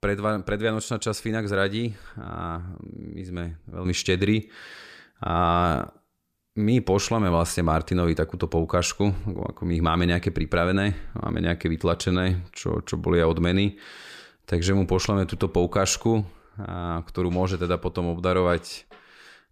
predvianočná časť, Finax zradí a my sme veľmi štedrí a my pošlame vlastne Martinovi takúto poukážku, ako my ich máme nejaké pripravené, máme nejaké vytlačené, čo, čo boli aj odmeny. Takže mu pošlame túto poukážku, a, ktorú môže teda potom obdarovať